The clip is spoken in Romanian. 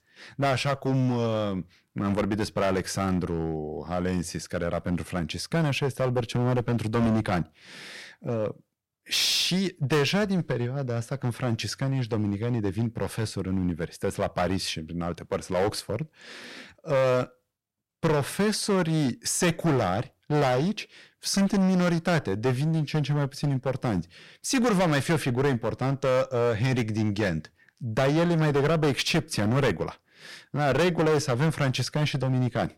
Da, așa cum. Uh, am vorbit despre Alexandru Halensis, care era pentru franciscani, așa este Albert cel Mare pentru dominicani. Uh, și deja din perioada asta, când franciscanii și dominicanii devin profesori în universități, la Paris și în alte părți, la Oxford, uh, profesorii seculari, laici, sunt în minoritate, devin din ce în ce mai puțin importanți. Sigur va mai fi o figură importantă, uh, Henrik din Ghent, dar el e mai degrabă excepția, nu regula. Na, regula e să avem franciscani și dominicani.